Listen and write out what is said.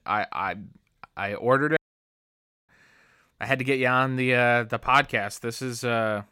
I, I, I ordered uh, I had to get you on the, uh, the podcast. This is, uh,